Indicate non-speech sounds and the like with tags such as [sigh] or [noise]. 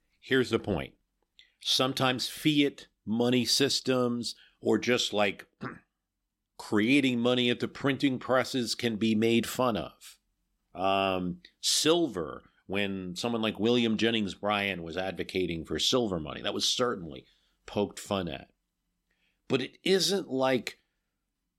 Here's the point sometimes fiat money systems, or just like. [clears throat] creating money at the printing presses can be made fun of um, silver when someone like william jennings bryan was advocating for silver money that was certainly poked fun at but it isn't like